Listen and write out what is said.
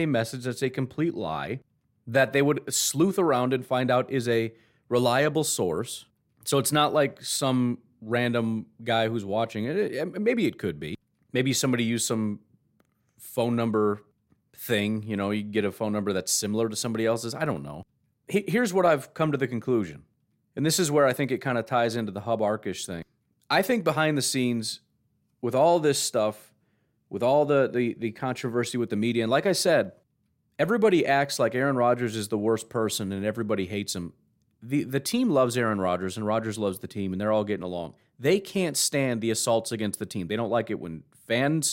a message that's a complete lie that they would sleuth around and find out is a reliable source? So, it's not like some. Random guy who's watching it. Maybe it could be. Maybe somebody used some phone number thing. You know, you get a phone number that's similar to somebody else's. I don't know. Here's what I've come to the conclusion, and this is where I think it kind of ties into the hub archish thing. I think behind the scenes, with all this stuff, with all the the the controversy with the media, and like I said, everybody acts like Aaron Rodgers is the worst person, and everybody hates him. The, the team loves Aaron Rodgers and Rodgers loves the team, and they're all getting along. They can't stand the assaults against the team. They don't like it when fans